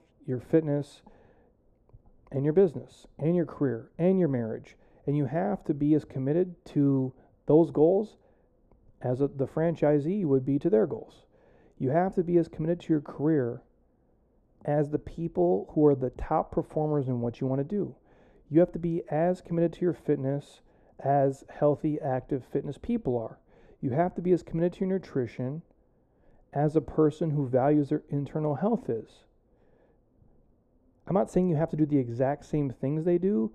your fitness, and your business, and your career, and your marriage. And you have to be as committed to those goals as the franchisee would be to their goals. You have to be as committed to your career as the people who are the top performers in what you want to do. You have to be as committed to your fitness. As healthy, active fitness people are, you have to be as committed to your nutrition as a person who values their internal health is. I'm not saying you have to do the exact same things they do,